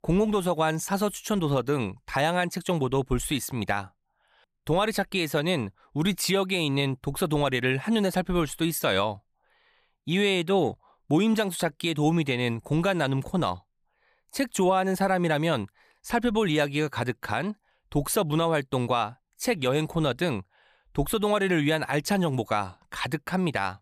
공공도서관 사서 추천도서 등 다양한 책 정보도 볼수 있습니다. 동아리 찾기에서는 우리 지역에 있는 독서동아리를 한눈에 살펴볼 수도 있어요. 이외에도 모임 장소 찾기에 도움이 되는 공간 나눔 코너. 책 좋아하는 사람이라면 살펴볼 이야기가 가득한 독서 문화 활동과 책 여행 코너 등 독서 동아리를 위한 알찬 정보가 가득합니다.